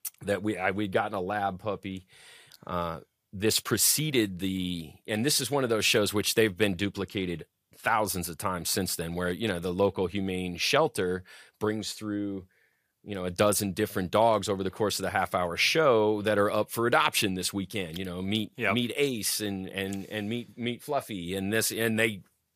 that we I we'd gotten a lab puppy. Uh, this preceded the and this is one of those shows which they've been duplicated thousands of times since then where you know the local humane shelter brings through you know a dozen different dogs over the course of the half hour show that are up for adoption this weekend you know meet yep. meet ace and and and meet meet fluffy and this and they